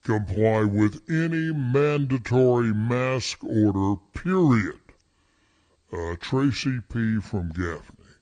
comply with any mandatory mask order period. Uh, tracy p. from gaffney.